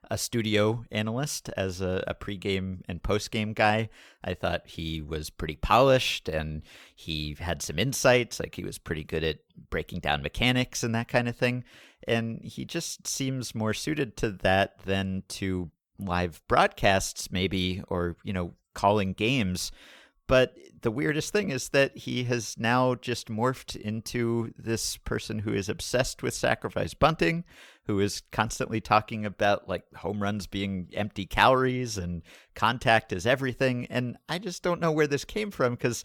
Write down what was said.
A studio analyst as a, a pregame and postgame guy. I thought he was pretty polished and he had some insights, like he was pretty good at breaking down mechanics and that kind of thing. And he just seems more suited to that than to live broadcasts, maybe, or, you know, calling games. But the weirdest thing is that he has now just morphed into this person who is obsessed with sacrifice bunting who is constantly talking about like home runs being empty calories and contact is everything and I just don't know where this came from because